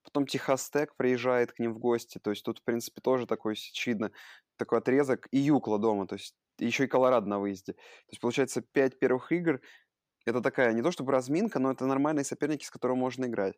потом Техастек приезжает к ним в гости, то есть тут, в принципе, тоже такой, очевидно, такой отрезок и Юкла дома, то есть еще и Колорадо на выезде. То есть получается пять первых игр. Это такая не то чтобы разминка, но это нормальные соперники, с которыми можно